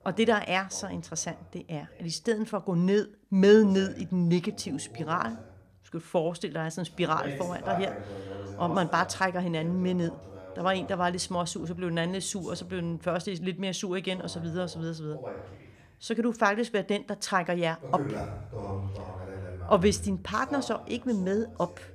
Og det, der er så interessant, det er, at i stedet for at gå ned med ned i den negative spiral, du skal forestille dig, at der er sådan en spiral foran dig her, og man bare trækker hinanden med ned. Der var en, der var lidt små sur, så blev den anden lidt sur, og så blev den første lidt mere sur igen, og så videre, og så videre, så videre. Så kan du faktisk være den, der trækker jer op. Og hvis din partner så ikke vil med op,